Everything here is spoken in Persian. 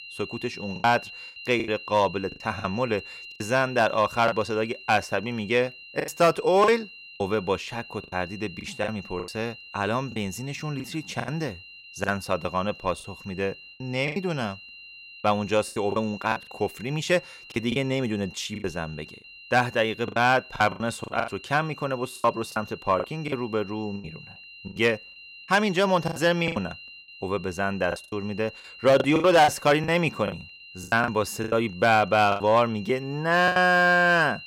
سکوتش اونقدر غیر قابل تحمله که زن در آخر با صدای عصبی میگه استات اویل اوه با شک و تردید بیشتر میپرسه الان بنزینشون لیتری چنده زن صادقانه پاسخ میده نمیدونم و اونجاست که اوه اونقدر کفری میشه که دیگه نمیدونه چی به زن بگه ده دقیقه بعد پروانه سرعت رو کم میکنه و ساب رو سمت پارکینگ رو به رو میرونه میگه همینجا منتظر میمونم اوه به زن دستور میده رادیو رو دستکاری نمیکنی زن با صدای بوار میگه نه